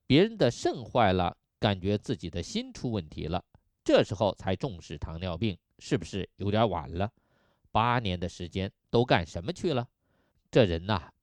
别人的肾坏了，感觉自己的心出问题了，这时候才重视糖尿病，是不是有点晚了？八年的时间都干什么去了？这人呐、啊